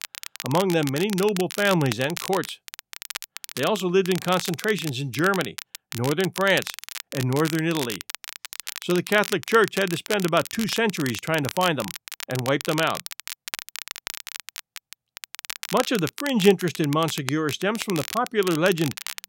among them many noble families and courts. They also lived in concentrations in Germany, northern France, and northern Italy. So the Catholic Church had to spend about 2 centuries trying to find them and wipe them out. Much of the fringe interest in Montségur stems from the popular legend